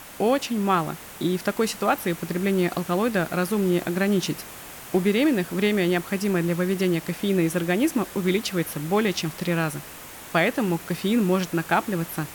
очень мало. И в такой ситуации потребление алкалоида разумнее ограничить. У беременных время, необходимое для выведения кофеина из организма, увеличивается более чем в три раза. Поэтому кофеин может накапливаться